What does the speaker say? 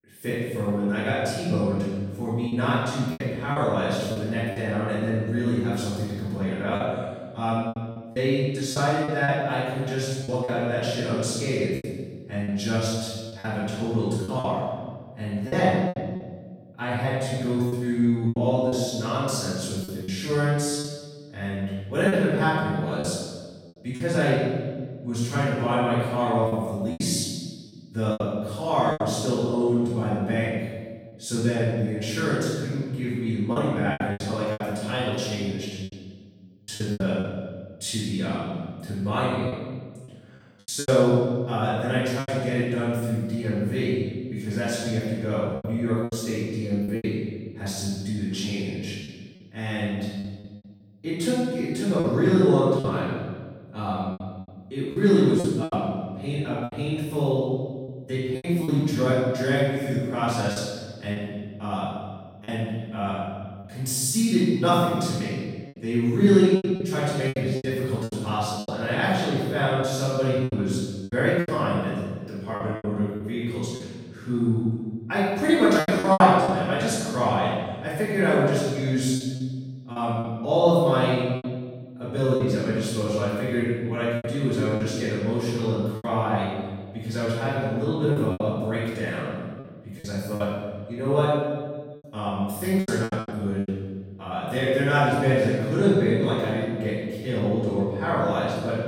fit for when I got t-boned for me not to get paralyzed from the neck down and then really have something to complain about. Um, they decided that I could just walk out of that shit unscathed and just have a totaled car. And then I had to go through all this nonsense with insurance. And what ended up happening was because I was trying to buy my car off of the lease, the car was still owned by the bank. So then the insurance couldn't give me the money back until I got the title changed to the. To the um to my name, so uh, then I tried to get it done through DMV because that's who you have to go. New York State DMV has to do the change, and it took it took a really long time. Um, it really was um, pain a painful. They painfully dra- dragged me through the process and uh and uh conceded nothing to me. They really tried to make it as difficult as possible and i actually found somebody who was very kind at the department of motor vehicles who i pretty much i cried to them i just cried i figured i would just use um, all of my abilities at my disposal i figured what i could do is i would just get emotional and cry because i was having a little bit of a, a breakdown because i thought you know what um, things are not good uh, they're they're not as bad as they could have been. Like I didn't get killed or paralyzed. But